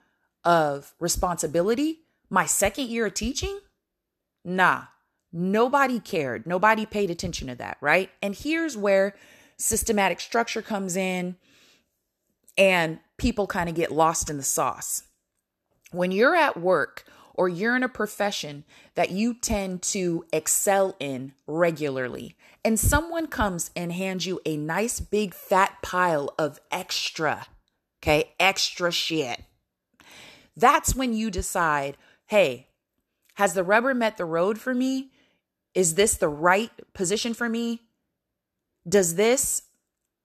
of responsibility my second year of teaching? Nah. Nobody cared. Nobody paid attention to that, right? And here's where systematic structure comes in and people kind of get lost in the sauce. When you're at work or you're in a profession that you tend to excel in regularly, and someone comes and hands you a nice big fat pile of extra, okay, extra shit, that's when you decide, hey, has the rubber met the road for me? Is this the right position for me? Does this